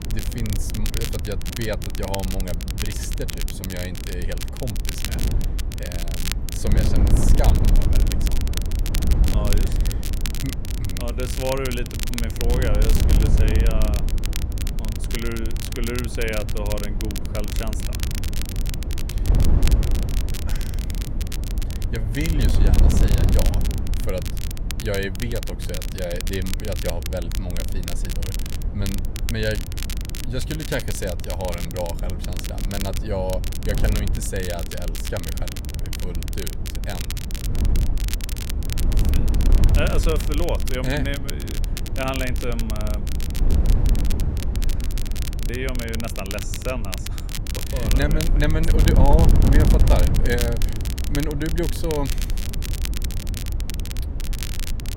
det finns, för att jag vet att jag har många brister typ som jag inte är helt kompis med eh, Som jag känner skam över liksom Ja, just det Mm. Ja, det svarar du lite på min fråga. Jag skulle säga, skulle du, skulle du säga att du har en god självkänsla? Jag vill ju så gärna säga ja, för att jag vet också att jag, det är, att jag har väldigt många fina sidor. Men, men jag, jag skulle kanske säga att jag har en bra självkänsla, men att jag, jag kan nog inte säga att jag älskar mig själv fullt ut än. och fy. Alltså förlåt, jag menar, det handlar inte om... Det gör mig ju nästan ledsen alltså Nej men, nej, men och du, ja men jag fattar. Men och du blir också...